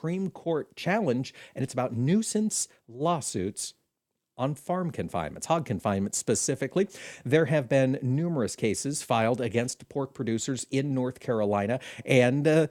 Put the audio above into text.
Court challenge, and it's about nuisance lawsuits. On farm confinements, hog confinement specifically, there have been numerous cases filed against pork producers in North Carolina. And uh,